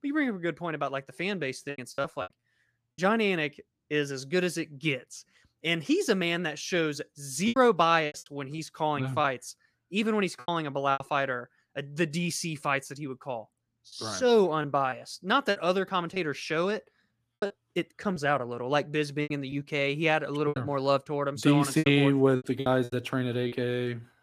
you bring up a good point about like the fan base thing and stuff. Like John Anik is as good as it gets, and he's a man that shows zero bias when he's calling yeah. fights, even when he's calling a Bilal fighter. A, the DC fights that he would call right. so unbiased. Not that other commentators show it, but it comes out a little. Like Biz being in the UK, he had a little yeah. bit more love toward him. So DC on and so forth. with the guys that train at AKA,